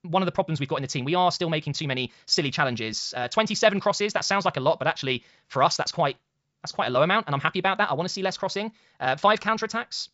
one of the problems we've got in the team. We are still making too many silly challenges. Uh, 27 crosses. That sounds like a lot, but actually for us, that's quite that's quite a low amount. And I'm happy about that. I want to see less crossing. Uh, five counter attacks.